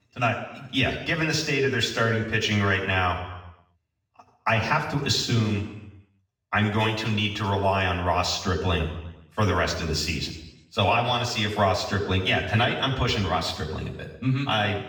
tonight. Yeah, given the state of their starting pitching right now, I have to assume I'm going to need to rely on Ross Stripling for the rest of the season. So I want to see if Ross Stripling. Yeah, tonight I'm pushing Ross Stripling a bit. Mm-hmm. I,